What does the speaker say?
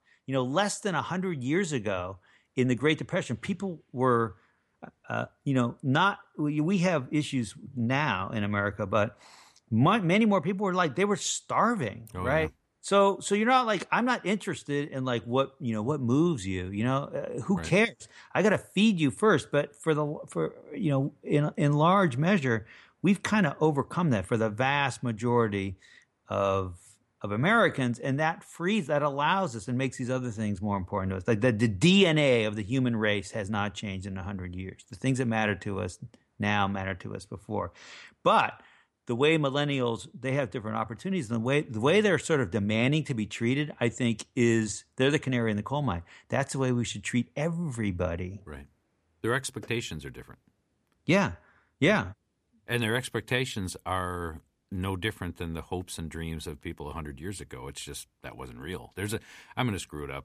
You know, less than hundred years ago, in the Great Depression, people were. You know, not we have issues now in America, but many more people were like they were starving, right? So, so you're not like I'm not interested in like what you know what moves you. You know, Uh, who cares? I got to feed you first. But for the for you know in in large measure, we've kind of overcome that for the vast majority of. Of Americans and that frees that allows us and makes these other things more important to us. Like the, the DNA of the human race has not changed in hundred years. The things that matter to us now matter to us before. But the way millennials they have different opportunities. And the way the way they're sort of demanding to be treated, I think, is they're the canary in the coal mine. That's the way we should treat everybody. Right. Their expectations are different. Yeah. Yeah. And their expectations are no different than the hopes and dreams of people a hundred years ago. It's just, that wasn't real. There's a, I'm going to screw it up,